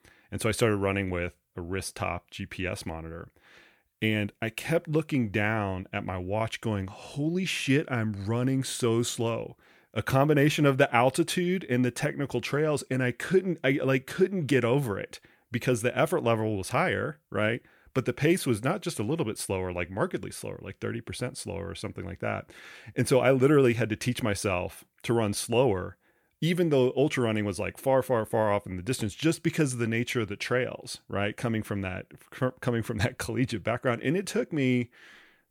And so I started running with a wrist top GPS monitor and I kept looking down at my watch going, "Holy shit, I'm running so slow." A combination of the altitude and the technical trails and I couldn't I like couldn't get over it because the effort level was higher, right? But the pace was not just a little bit slower, like markedly slower, like 30% slower or something like that. And so I literally had to teach myself to run slower even though ultra running was like far far far off in the distance just because of the nature of the trails right coming from that coming from that collegiate background and it took me